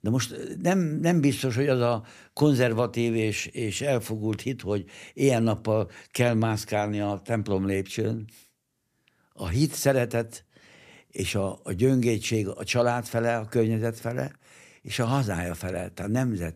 De most nem, nem biztos, hogy az a konzervatív és, és elfogult hit, hogy ilyen nappal kell mászkálni a templom lépcsőn. A hit szeretet és a, a gyöngédség a család családfele, a környezet fele és a hazája felelt, a